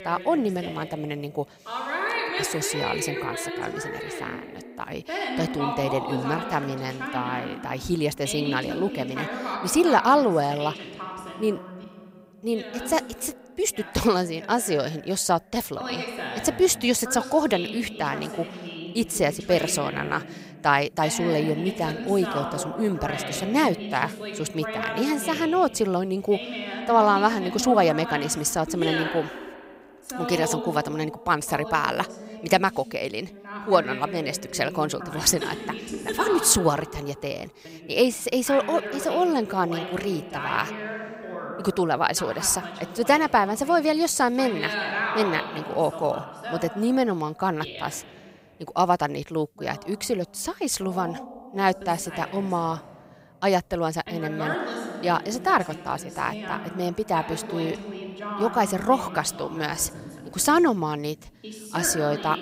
on nimenomaan tämmöinen vaikka sosiaalisen kanssakäymisen eri säännöt tai, tai tunteiden ymmärtäminen tai, tai hiljaisten signaalien lukeminen. Niin sillä alueella, niin, niin et, sä, et sä pysty tuollaisiin asioihin, jos sä oot tefloni. Et sä pysty, mm-hmm. jos et sä oo kohdannut yhtään niinku itseäsi persoonana tai, tai sulle ei ole mitään oikeutta sun ympäristössä näyttää susta mitään. Niinhän sähän oot silloin niin kuin, tavallaan vähän niin kuin suojamekanismissa. Oot semmoinen, niin mun kirjassa on kuva tämmöinen niin panssari päällä, mitä mä kokeilin huonolla menestyksellä konsulttivuosina, että mä vaan nyt suoritan ja teen. Niin ei se ollenkaan riittävää tulevaisuudessa. Tänä päivänä se voi vielä jossain mennä, mennä niin kuin ok, mutta et nimenomaan kannattaisi niin avata niitä luukkuja, että yksilöt saisi luvan näyttää sitä omaa ajatteluansa enemmän. Ja, ja se tarkoittaa sitä, että, että meidän pitää pystyä jokaisen rohkaistumaan myös niin kuin sanomaan niitä asioita,